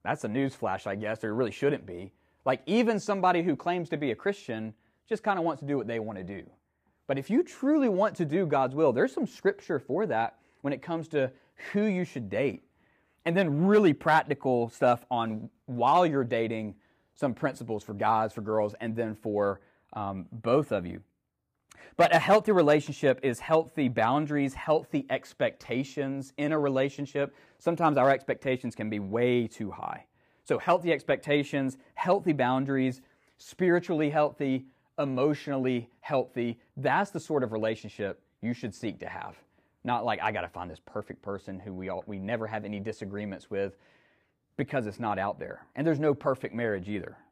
that's a news flash i guess there really shouldn't be like even somebody who claims to be a christian just kind of wants to do what they want to do but if you truly want to do god's will there's some scripture for that when it comes to who you should date and then really practical stuff on while you're dating some principles for guys for girls and then for um, both of you but a healthy relationship is healthy boundaries, healthy expectations in a relationship. Sometimes our expectations can be way too high. So healthy expectations, healthy boundaries, spiritually healthy, emotionally healthy. That's the sort of relationship you should seek to have. Not like I got to find this perfect person who we all, we never have any disagreements with, because it's not out there, and there's no perfect marriage either.